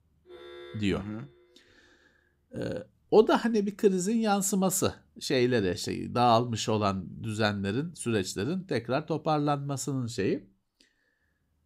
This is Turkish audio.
Diyor. Hı hı. Ee, o da hani bir krizin yansıması şeylere şey dağılmış olan düzenlerin süreçlerin tekrar toparlanmasının şeyi